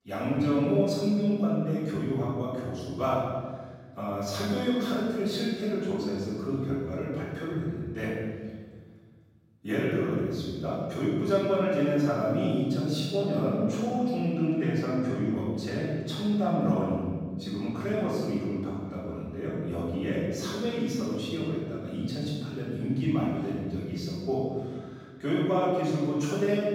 양정호 성균관대 교육학과 교수가 아~ 사교육 카르텔 실태를 조사해서 그 결과를 발표를 했는데 예를 들어 드리겠습니다 교육부 장관을 지낸 사람이 (2015년) 초중등 대상 교육업체 청담 러닝 지금은 크레버스로 이름을 바꿨다고 하는데요 여기에 사회 이사로 취업을 했다가 (2018년) 임기 만료된 적이 있었고 교육과학기술부 초대